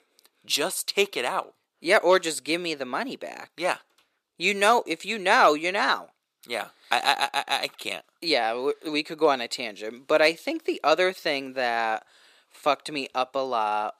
just take it out. Yeah. Or just give me the money back. Yeah. You know, if you know, you know. Yeah, I, I, I, I can't. Yeah, we could go on a tangent, but I think the other thing that fucked me up a lot